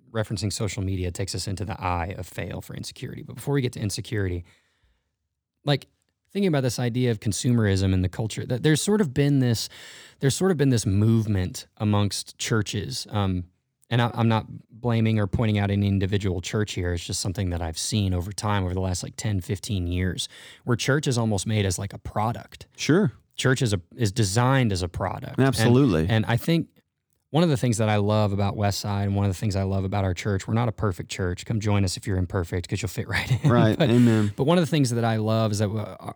referencing social media takes us into the eye of fail for insecurity but before we get to insecurity like thinking about this idea of consumerism in the culture that there's sort of been this there's sort of been this movement amongst churches um, and I, I'm not blaming or pointing out any individual church here it's just something that I've seen over time over the last like 10 15 years where church is almost made as like a product sure church is a, is designed as a product absolutely and, and I think one of the things that I love about Westside, and one of the things I love about our church, we're not a perfect church. Come join us if you're imperfect because you'll fit right in. Right. But, Amen. But one of the things that I love is that